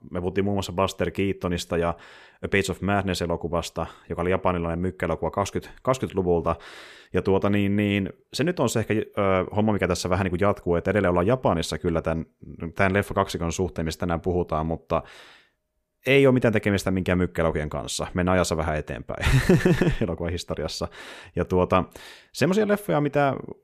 me puhuttiin muun muassa Buster Keatonista ja A Page of Madness-elokuvasta, joka oli japanilainen mykkäelokuva 20, luvulta ja tuota, niin, niin, se nyt on se ehkä ö, homma, mikä tässä vähän niin kuin jatkuu, että edelleen ollaan Japanissa kyllä tämän, tämän, leffa kaksikon suhteen, mistä tänään puhutaan, mutta ei ole mitään tekemistä minkään mykkäelokien kanssa, mennään ajassa vähän eteenpäin elokuvahistoriassa, historiassa, ja tuota, semmoisia leffoja, mitä